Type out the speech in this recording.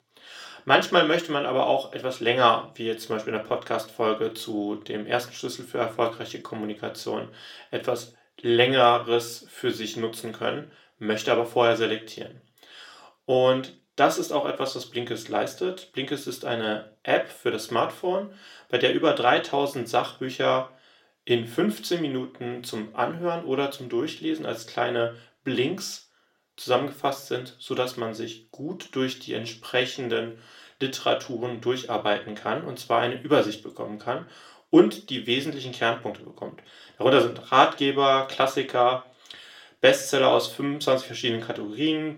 Manchmal möchte man aber auch etwas länger, wie jetzt zum Beispiel in der Podcast-Folge zu dem ersten Schlüssel für erfolgreiche Kommunikation, etwas längeres für sich nutzen können, möchte aber vorher selektieren. Und das ist auch etwas, was Blinkist leistet. Blinkist ist eine App für das Smartphone, bei der über 3000 Sachbücher in 15 Minuten zum anhören oder zum durchlesen als kleine Blinks zusammengefasst sind, so dass man sich gut durch die entsprechenden Literaturen durcharbeiten kann und zwar eine Übersicht bekommen kann. Und die wesentlichen Kernpunkte bekommt. Darunter sind Ratgeber, Klassiker, Bestseller aus 25 verschiedenen Kategorien,